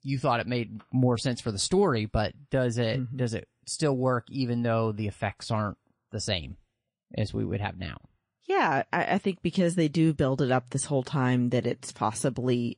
you thought it made more sense for the story. But does it? Mm-hmm. Does it still work even though the effects aren't the same as we would have now? Yeah, I, I think because they do build it up this whole time that it's possibly